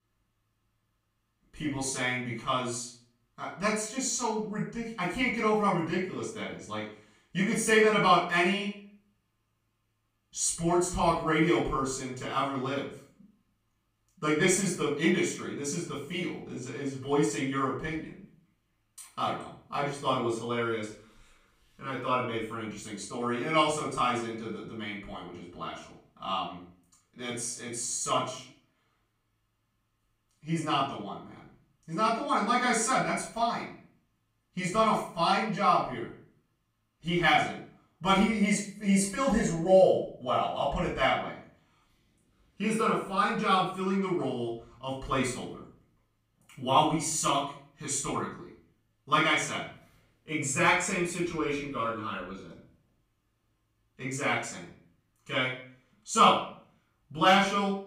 people saying, because uh, that's just so ridiculous. I can't get over how ridiculous that is. Like you could say that about any sports talk radio person to ever live. Like this is the industry. This is the field is, is voicing your opinion. I don't know. I just thought it was hilarious and i thought it made for an interesting story and it also ties into the, the main point which is blashel um, it's, it's such he's not the one man he's not the one and like i said that's fine he's done a fine job here he hasn't but he, he's, he's filled his role well i'll put it that way he has done a fine job filling the role of placeholder while we suck historically like i said exact same situation gardenhire was in exact same okay so blashell